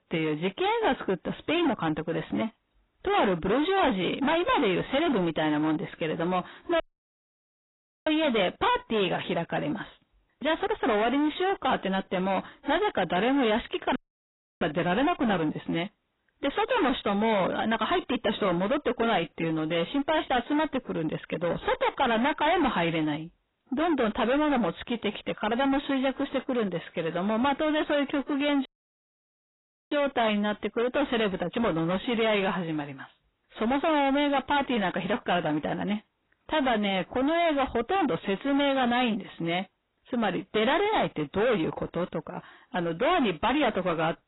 ていう実験映画を作ったスペインの監督ですね。とあるブルジョアジー、まあ今でいうセレブみたいなもんですけれども、の家でパーティーが開かれます。じゃあそろそろろ終わりにしようかってなってもなぜか誰も屋敷から出られなくなるんですねで外の人もなんか入っていった人が戻ってこないっていうので心配して集まってくるんですけど外から中へも入れない。どんどん食べ物も尽きてきて体も衰弱してくるんですけれども、まあ、当然そういう極限状態になってくるとセレブたちも罵り合いが始まりますそもそもおめえがパーティーなんか開くからだみたいなねただねこの映画ほとんど説明がないんですねつまり出られないってどういうこととかあのドアにバリアとかがあっ